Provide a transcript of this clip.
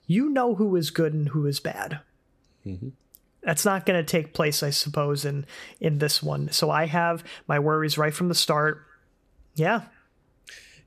you know who is good and who is bad. Mm-hmm. That's not going to take place, I suppose, in in this one. So I have my worries right from the start. Yeah.